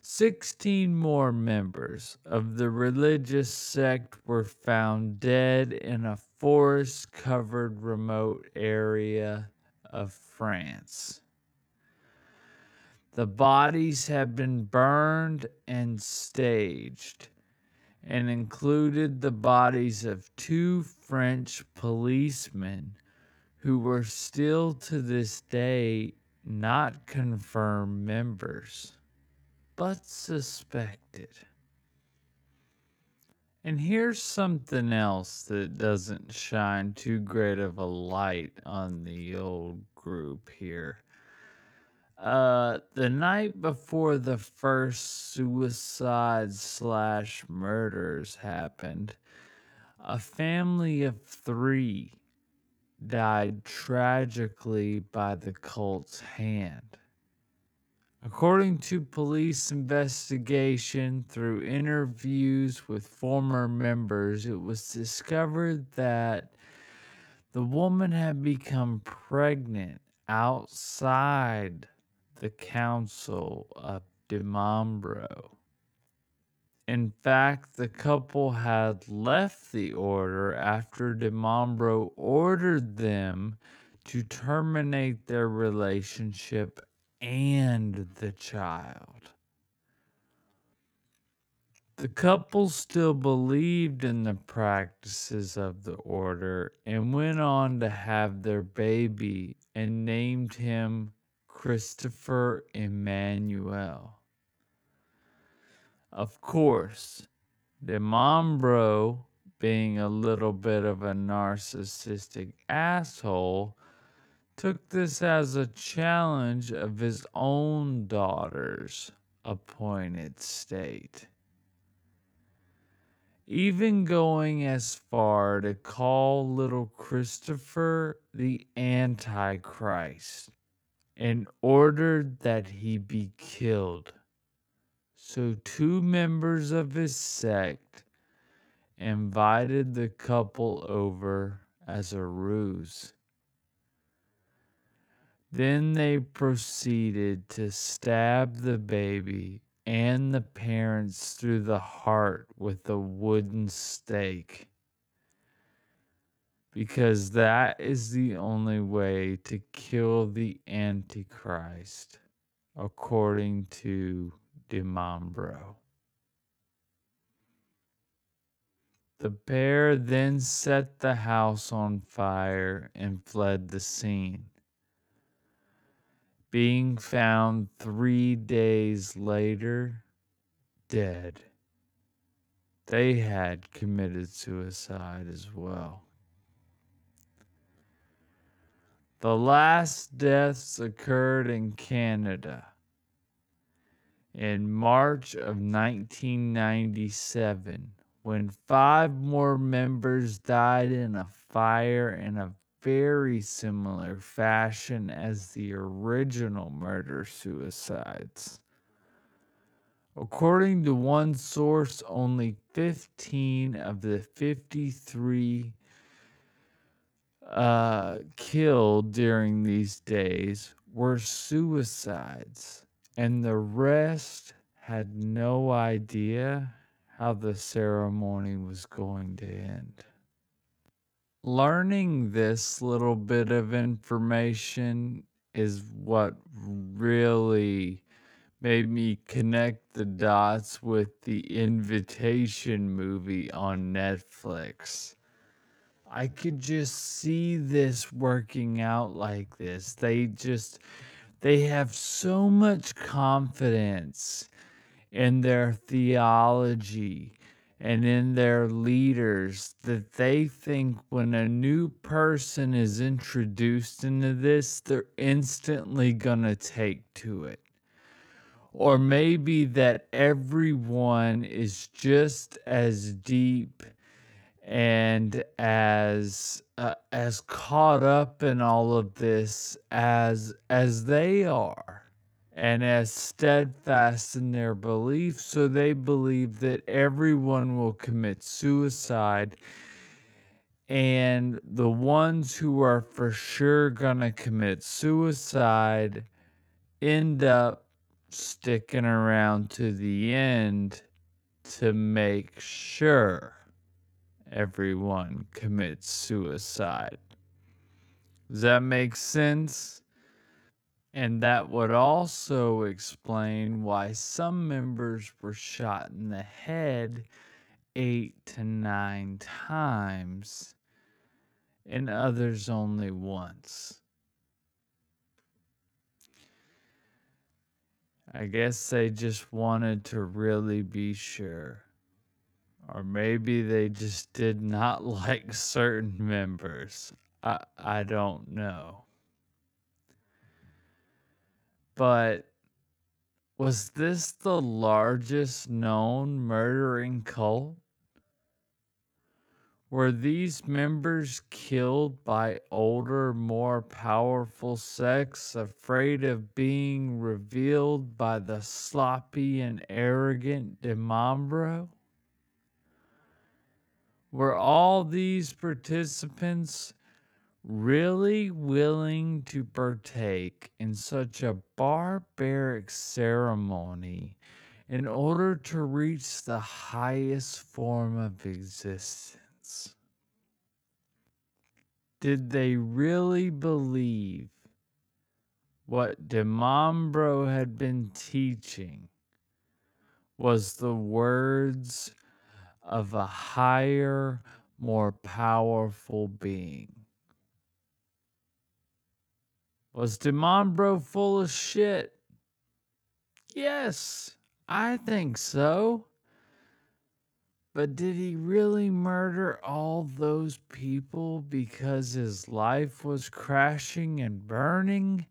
16 more members of the religious sect were found dead in a forest-covered remote area of France. The bodies had been burned and staged, and included the bodies of two French policemen who were still, to this day, not confirmed members but suspected. And here's something else that doesn't shine too great of a light on the old group here. Uh, the night before the first suicide slash murders happened, a family of three died tragically by the cult's hand. According to police investigation, through interviews with former members, it was discovered that the woman had become pregnant outside the council of DeMombro. In fact, the couple had left the order after DeMombro ordered them to terminate their relationship and the child. The couple still believed in the practices of the order and went on to have their baby and named him Christopher Emmanuel. Of course, Dimambro, being a little bit of a narcissistic asshole, took this as a challenge of his own daughter's appointed state, even going as far to call little Christopher the Antichrist and ordered that he be killed, so two members of his sect invited the couple over as a ruse. Then they proceeded to stab the baby and the parents through the heart with a wooden stake because that is the only way to kill the Antichrist, according to Dimambro. The pair then set the house on fire and fled the scene, being found three days later dead. They had committed suicide as well. The last deaths occurred in Canada in March of 1997, when five more members died in a fire in a very similar fashion as the original murder suicides. According to one source, only 15 of the 53 uh, killed during these days were suicides, and the rest had no idea how the ceremony was going to end. Learning this little bit of information is what really made me connect the dots with the invitation movie on Netflix. I could just see this working out like this. They just they have so much confidence in their theology and in their leaders that they think when a new person is introduced into this they're instantly going to take to it. Or maybe that everyone is just as deep and as uh, as caught up in all of this as as they are and as steadfast in their belief so they believe that everyone will commit suicide and the ones who are for sure going to commit suicide end up sticking around to the end to make sure everyone commits suicide does that make sense and that would also explain why some members were shot in the head 8 to 9 times and others only once i guess they just wanted to really be sure or maybe they just did not like certain members i, I don't know but was this the largest known murdering cult? Were these members killed by older, more powerful sects afraid of being revealed by the sloppy and arrogant DiMambro? Were all these participants really willing to partake in such a barbaric ceremony in order to reach the highest form of existence? Did they really believe what DiMambro had been teaching was the words of a higher, more powerful being? Was DeMonbro full of shit? Yes, I think so. But did he really murder all those people because his life was crashing and burning